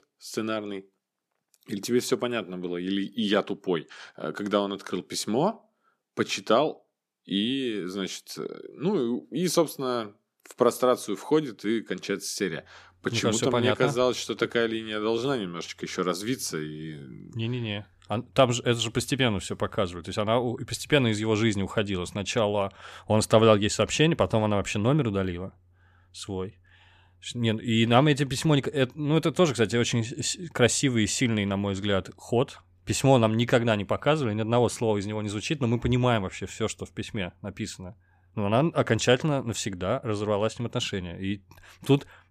сценарный. Или тебе все понятно было, или и я тупой. Когда он открыл письмо, почитал, и, значит, ну и, собственно, в прострацию входит и кончается серия. Почему? Мне, кажется, мне казалось, что такая линия должна немножечко еще развиться. И... Не-не-не. Там же это же постепенно все показывает. То есть она постепенно из его жизни уходила. Сначала он оставлял ей сообщение, потом она вообще номер удалила свой. Нет, и нам эти письмо... Это, ну, это тоже, кстати, очень красивый и сильный, на мой взгляд, ход. Письмо нам никогда не показывали, ни одного слова из него не звучит, но мы понимаем вообще все, что в письме написано. Но она окончательно навсегда разорвала с ним отношения. И тут